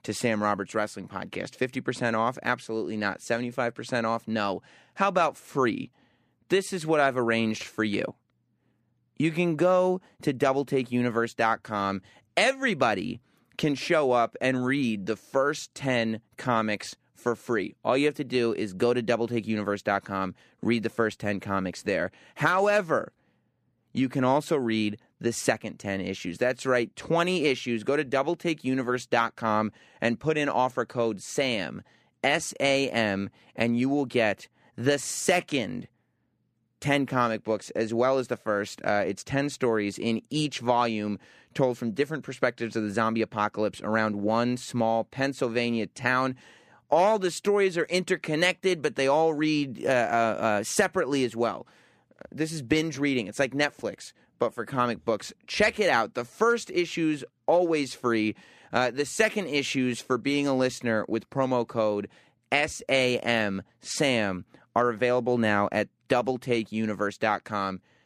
to Sam Roberts Wrestling Podcast. 50% off? Absolutely not. 75% off? No. How about free? This is what I've arranged for you. You can go to DoubleTakeUniverse.com. Everybody can show up and read the first 10 comics for free. All you have to do is go to DoubleTakeUniverse.com, read the first 10 comics there. However, you can also read the second 10 issues. That's right, 20 issues. Go to doubletakeuniverse.com and put in offer code SAM, S A M, and you will get the second 10 comic books as well as the first. Uh, it's 10 stories in each volume, told from different perspectives of the zombie apocalypse around one small Pennsylvania town. All the stories are interconnected, but they all read uh, uh, uh, separately as well. This is binge reading. It's like Netflix, but for comic books. Check it out. The first issue's always free. Uh, the second issue's for being a listener with promo code SAM, SAM, are available now at doubletakeuniverse.com.